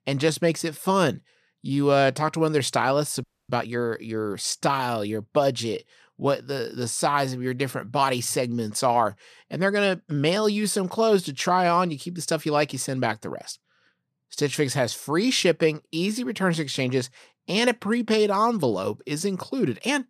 and just makes it fun. You uh, talk to one of their stylists about your your style, your budget, what the, the size of your different body segments are, and they're gonna mail you some clothes to try on. You keep the stuff you like, you send back the rest. Stitch fix has free shipping, easy returns exchanges, and a prepaid envelope is included. And